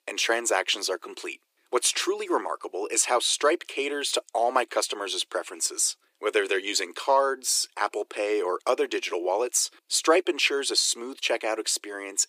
and transactions are complete. What's truly remarkable is how Stripe caters to all my customers' preferences. Whether they're using cards, Apple Pay, or other digital wallets, Stripe ensures a smooth checkout experience